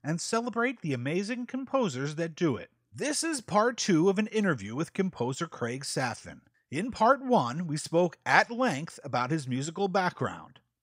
and celebrate the amazing composers that do it this is part two of an interview with composer craig saffin in part one we spoke at length about his musical background